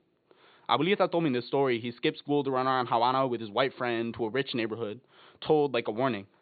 that told me this story. He skipped school to run around Havana with his white friend to a rich neighborhood, told like a warning.